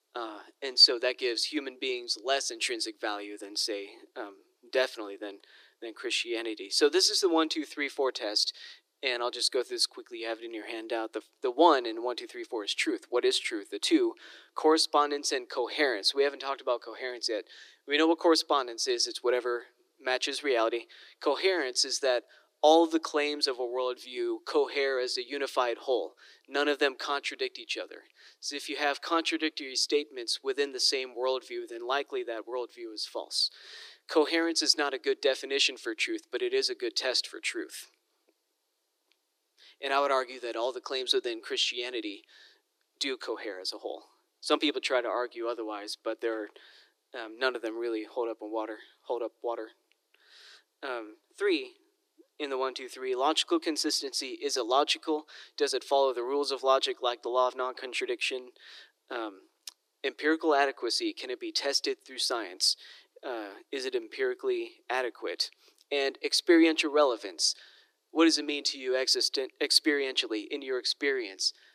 and so that gives human beings less intrinsic value than, say, um, definitely than than Christianity. So this is the one, two, three, four test, and I'll just go through this quickly. You have it in your handout. The the one and one, two, three, four is truth. What is truth? The two, correspondence and coherence. We haven't talked about coherence yet. We know what correspondence is. It's whatever matches reality. Coherence is that. All the claims of a worldview cohere as a unified whole. None of them contradict each other. So if you have contradictory statements within the same worldview, then likely that worldview is false. Coherence is not a good definition for truth, but it is a good test for truth. And I would argue that all the claims within Christianity do cohere as a whole. Some people try to argue otherwise, but there are, um, none of them really hold up in water. hold up water. Um, three. In the one, two, three, logical consistency is it logical? Does it follow the rules of logic, like the law of non-contradiction? Um, empirical adequacy: Can it be tested through science? Uh, is it empirically adequate? And experiential relevance: What does it mean to you existent, experientially in your experience?